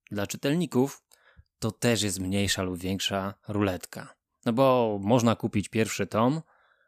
Dla czytelników to też jest mniejsza lub większa ruletka. No bo można kupić pierwszy tom,